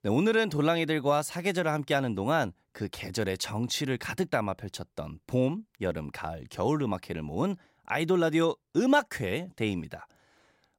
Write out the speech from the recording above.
네, 오늘은 돌랑이들과 사계절을 함께하는 동안 그 계절의 정취를 가득 담아 펼쳤던 봄, 여름, 가을, 겨울 음악회를 모은 아이돌라디오 음악회 데이입니다